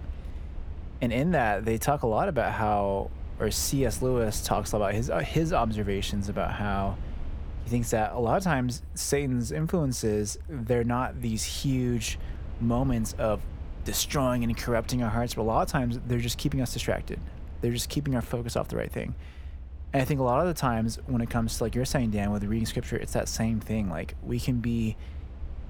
And in that, they talk a lot about how, or C.S. Lewis talks about his uh, his observations about how. He thinks that a lot of times Satan's influences, they're not these huge moments of destroying and corrupting our hearts, but a lot of times they're just keeping us distracted. They're just keeping our focus off the right thing. And I think a lot of the times when it comes to like you're saying, Dan, with reading scripture, it's that same thing. Like we can be